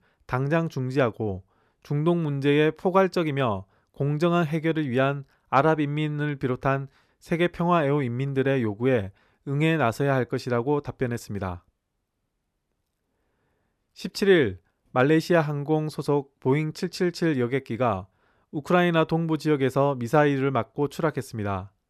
당장 중지하고 중동 문제의 포괄적이며 공정한 해결을 위한 아랍 인민을 비롯한 세계 평화 애호 인민들의 요구에 응해 나서야 할 것이라고 답변했습니다. 17일 말레이시아 항공 소속 보잉 777 여객기가 우크라이나 동부 지역에서 미사일을 맞고 추락했습니다.